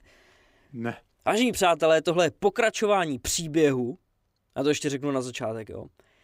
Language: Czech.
Ne. Vážení přátelé, tohle je pokračování příběhu, a to ještě řeknu na začátek: jo,